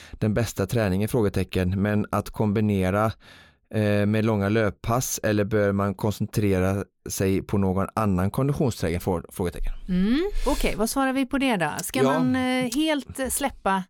den bästa träningen? Frågetecken Men att kombinera med långa löppass eller bör man koncentrera sig på någon annan konditionsträning?" Mm. Okej, okay, vad svarar vi på det då? Ska ja. man helt släppa